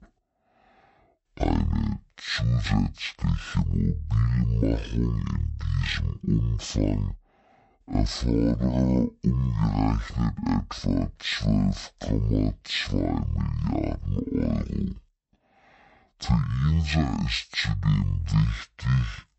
Eine zusätzliche Mobilmachung in diesem Umfang erfordere umgerechnet etwa 12,2 Milliarden Euro. Für ihn sei es zudem wichtig,